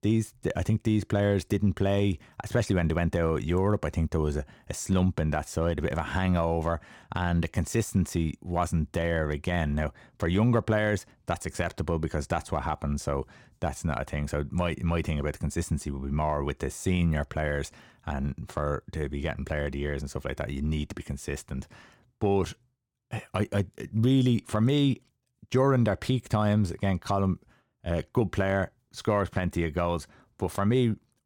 These, i think these players didn't play especially when they went to Europe i think there was a, a slump in that side a bit of a hangover and the consistency wasn't there again now for younger players that's acceptable because that's what happens so that's not a thing so my my thing about the consistency would be more with the senior players and for to be getting player of the years and stuff like that you need to be consistent but i, I really for me during their peak times again Column a good player Scores plenty of goals, but for me,